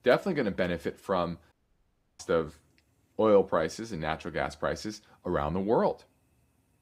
definitely going to benefit from cost of oil prices and natural gas prices around the world.